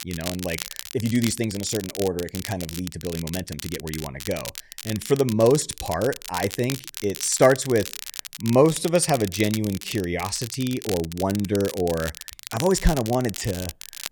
you know and like if you do these things in a certain order it can kind of lead to building momentum to get where you want to go and for the most part i think it starts with most of us have a genuine curiosity or wonder or i've always kind of wanted to